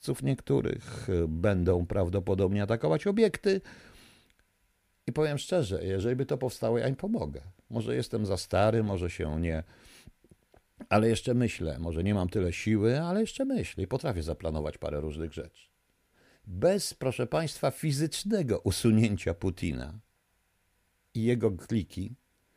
niektórych. Będą prawdopodobnie atakować obiekty. I powiem szczerze, jeżeli by to powstało, ja im pomogę. Może jestem za stary, może się nie... Ale jeszcze myślę, może nie mam tyle siły, ale jeszcze myślę i potrafię zaplanować parę różnych rzeczy. Bez, proszę Państwa, fizycznego usunięcia Putina i jego kliki,